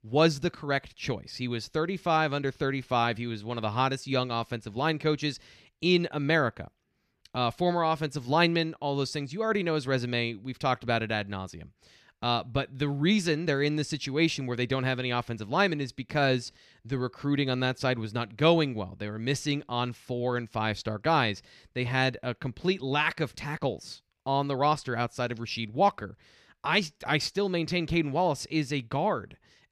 was the correct choice. He was 35 under 35. He was one of the hottest young offensive line coaches in America. Uh, former offensive lineman, all those things you already know his resume. We've talked about it ad nauseum. Uh, but the reason they're in the situation where they don't have any offensive linemen is because the recruiting on that side was not going well. They were missing on four and five star guys. They had a complete lack of tackles on the roster outside of Rasheed Walker. I, I still maintain Caden Wallace is a guard